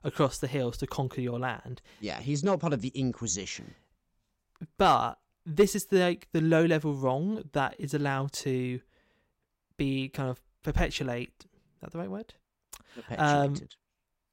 across the hills to conquer your land. Yeah, he's not part of the Inquisition. But this is the, like the low level wrong that is allowed to, be kind of. Perpetuate—that is that the right word? Perpetuated.